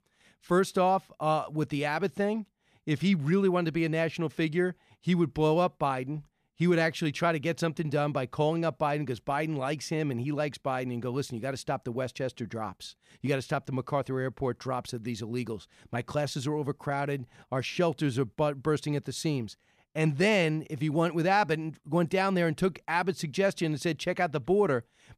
First off, uh, with the Abbott thing, if he really wanted to be a national figure, he would blow up Biden. He would actually try to get something done by calling up Biden because Biden likes him, and he likes Biden, and go, listen, you got to stop the Westchester drops. You got to stop the MacArthur Airport drops of these illegals. My classes are overcrowded. Our shelters are bu- bursting at the seams. And then, if he went with Abbott and went down there and took Abbott's suggestion and said, check out the border,